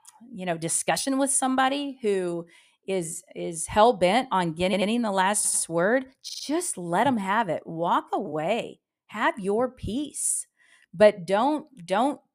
you know discussion with somebody who is is hell-bent on getting the last word just let them have it walk away have your peace but don't don't